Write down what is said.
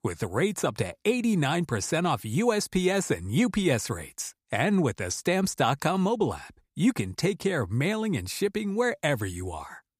with rates up to 89% off USPS and UPS rates and with the Stamps.com mobile app. You can take care of mailing and shipping wherever you are.